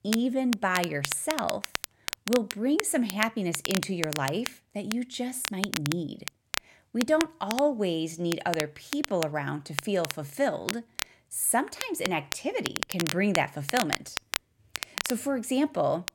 even by yourself, will bring some happiness into your life that you just might need. We don't always need other people around to feel fulfilled. Sometimes an activity can bring that fulfillment. So for example,